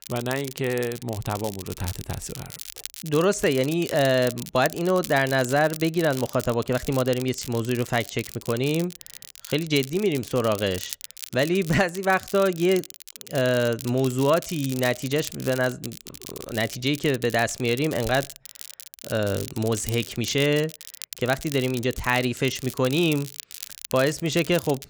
و نه اینکه محتوامون رو تحت تاثیر قرار بده درسته یعنی باید اینو در نظر بگیرن مخاطبا که وقتی ما داریم یه موضوع رو فکت چک میکنیم خیلی جدی میریم سراغش ولی بعضی وقتا یه موضوعاتی نتیجهش به نظ... نتیجه که به دست میاریم انقدر مزهک میشه که وقتی داریم اینجا تعریفش میکنیم باعث میشه که خب